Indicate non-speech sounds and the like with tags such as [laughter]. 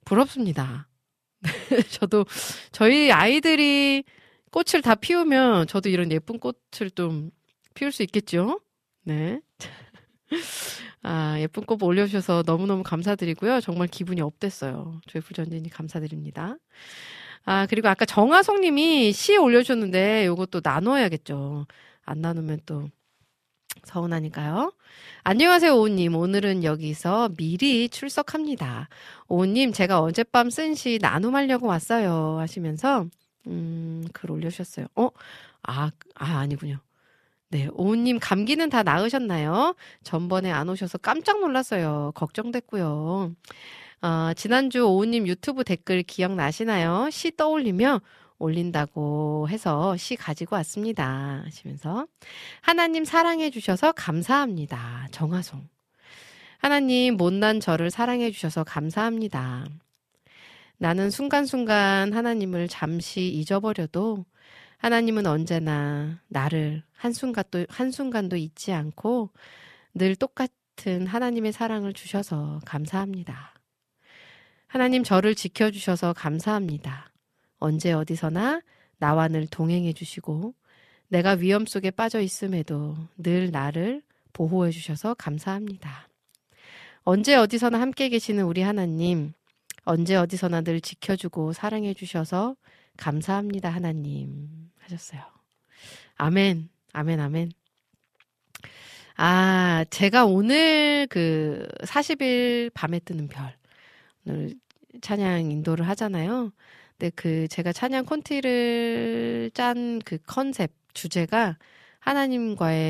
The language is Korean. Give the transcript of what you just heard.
부럽습니다. 네, 저도 저희 아이들이 꽃을 다 피우면 저도 이런 예쁜 꽃을 좀 피울 수 있겠죠. 네. [laughs] 아 예쁜 꽃 올려주셔서 너무 너무 감사드리고요 정말 기분이 업됐어요 조이풀 전진님 감사드립니다 아 그리고 아까 정화성님이 시 올려주셨는데 이것도 나눠야겠죠 안 나누면 또 서운하니까요 안녕하세요 오님 오늘은 여기서 미리 출석합니다 오님 제가 어젯밤 쓴시 나눔하려고 왔어요 하시면서 음글 올려주셨어요 어아아 아, 아니군요 네. 오우님 감기는 다 나으셨나요? 전번에 안 오셔서 깜짝 놀랐어요. 걱정됐고요. 어, 지난주 오우님 유튜브 댓글 기억나시나요? 시 떠올리며 올린다고 해서 시 가지고 왔습니다. 하시면서. 하나님 사랑해주셔서 감사합니다. 정화송. 하나님 못난 저를 사랑해주셔서 감사합니다. 나는 순간순간 하나님을 잠시 잊어버려도 하나님은 언제나 나를 한 순간도 한 순간도 잊지 않고 늘 똑같은 하나님의 사랑을 주셔서 감사합니다. 하나님 저를 지켜 주셔서 감사합니다. 언제 어디서나 나와 늘 동행해 주시고 내가 위험 속에 빠져 있음에도 늘 나를 보호해 주셔서 감사합니다. 언제 어디서나 함께 계시는 우리 하나님 언제 어디서나 늘 지켜주고 사랑해 주셔서 감사합니다 하나님 하셨어요 아멘 아멘 아멘 아 제가 오늘 그 (40일) 밤에 뜨는 별 오늘 찬양 인도를 하잖아요 근데 그 제가 찬양 콘티를 짠그 컨셉 주제가 하나님과의